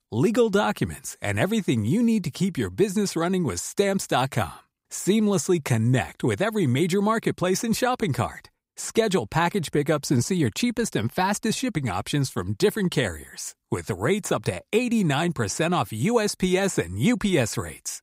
legal documents, and everything you need to keep your business running with Stamps.com seamlessly connect with every major marketplace and shopping cart. Schedule package pickups and see your cheapest and fastest shipping options from different carriers with rates up to 89% off USPS and UPS rates.